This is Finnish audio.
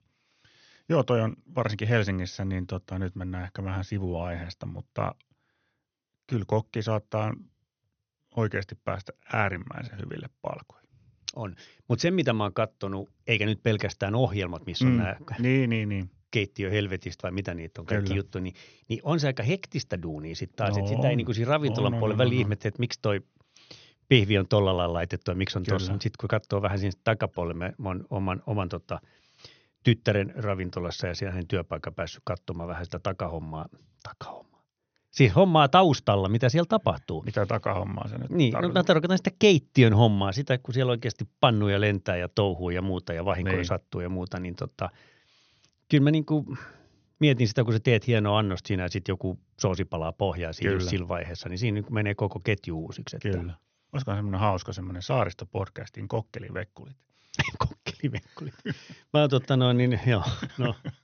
Joo, toi on varsinkin Helsingissä, niin tota, nyt mennään ehkä vähän aiheesta mutta kyllä kokki saattaa oikeasti päästä äärimmäisen hyville palkoille. On. Mutta se, mitä mä oon kattonut, eikä nyt pelkästään ohjelmat, missä on mm. niin, niin, niin. keittiöhelvetistä vai mitä niitä on, kaikki Heltä. juttu, niin, niin on se aika hektistä duunia sitten taas. No, sitä, on. On. sitä ei niin kuin siinä ravintolan no, puolella no, no, no, väliin no, no. että miksi toi pehvi on tuolla lailla laitettu ja miksi on tuossa. Sitten kun katsoo vähän siinä mä oon oman, oman tota, tyttären ravintolassa ja siellä työpaikka päässyt katsomaan vähän sitä takahommaa. taka-hommaa. Siis hommaa taustalla, mitä siellä tapahtuu. Mitä takahommaa se nyt Niin, tarvitaan. no, tarkoitan sitä keittiön hommaa, sitä kun siellä oikeasti pannuja lentää ja touhuu ja muuta ja vahinkoja niin. sattuu ja muuta. Niin tota, kyllä mä niinku mietin sitä, kun sä teet hienoa annos siinä ja sitten joku soosipalaa pohjaa siinä, siinä vaiheessa, niin siinä menee koko ketju uusiksi. Olisikohan kyllä. semmoinen hauska semmoinen saaristopodcastin kokkelivekkulit? kokkelivekkulit. mä oon tuottanut noin, niin joo, no.